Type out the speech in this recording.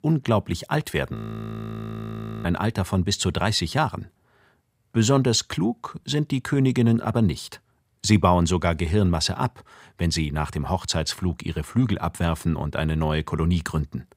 unglaublich alt werden, ein Alter von bis zu 30 Jahren. Besonders klug sind die Königinnen aber nicht. Sie bauen sogar Gehirnmasse ab, wenn sie nach dem Hochzeitsflug ihre Flügel abwerfen und eine neue Kolonie gründen.